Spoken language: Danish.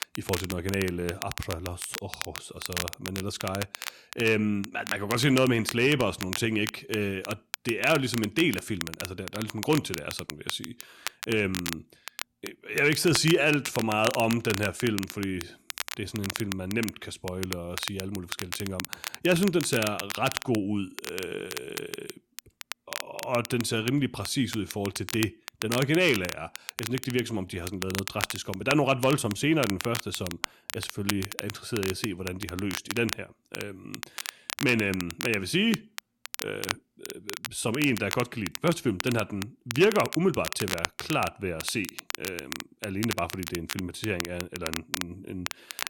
i forhold til den originale Apra Los Ojos og så Vanilla Sky. Man kan jo godt se noget med hendes læber og sådan nogle ting, ikke? Og det er jo ligesom en del af filmen. Altså, der er ligesom en grund til det, sådan vil jeg sige. Jeg vil ikke sidde og sige alt for meget om den her film, fordi. Det er sådan en film, man nemt kan spoile og sige alle mulige forskellige ting om. Jeg synes, den ser ret god ud, øh, og den ser rimelig præcis ud i forhold til det, den originale er. Jeg synes ikke, det virker, om de har sådan lavet noget drastisk om men Der er nogle ret voldsomme scener i den første, som jeg selvfølgelig er interesseret i at se, hvordan de har løst i den her. Øh, men, øh, men jeg vil sige... Øh, øh, som en, der godt kan lide den første film, den her, den virker umiddelbart til at være klart ved at se, øh, alene bare fordi det er en filmatisering, af, eller en, en, en